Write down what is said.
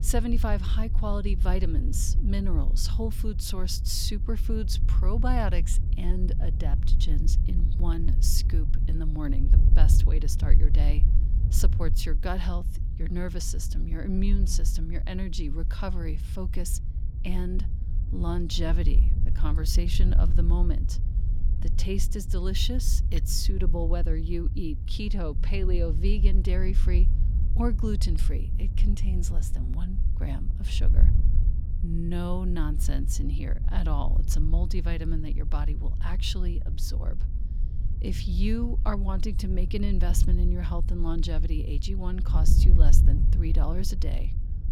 75 high quality vitamins, minerals, whole food sourced superfoods, probiotics, and adaptogens in one scoop in the morning. The best way to start your day. Supports your gut health, your nervous system, your immune system, your energy, recovery, focus, and longevity. The conversation of the moment. The taste is delicious. It's suitable whether you eat keto, paleo, vegan, dairy free, or gluten free. It contains less than one gram of sugar. No nonsense in here at all. It's a multivitamin that your body will actually absorb. If you are wanting to make an investment in your health and longevity, AG1 costs you less than $3 a day,